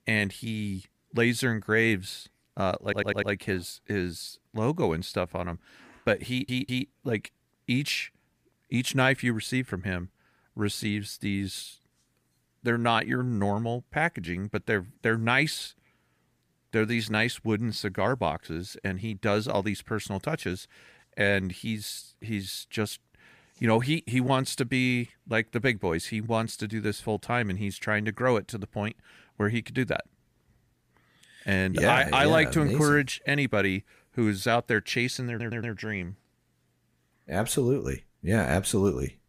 and he laser engraves uh, like his his logo and stuff on them. But he like each each knife you receive from him receives these. They're not your normal packaging, but they're they're nice. They're these nice wooden cigar boxes, and he does all these personal touches, and he's he's just you know he he wants to be like the big boys he wants to do this full time and he's trying to grow it to the point where he could do that and yeah, i i yeah, like to amazing. encourage anybody who's out there chasing their dream absolutely yeah absolutely